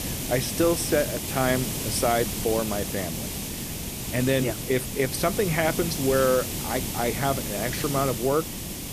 I still set a time aside for my family. And then, yeah. if if something happens where I I have an extra amount of work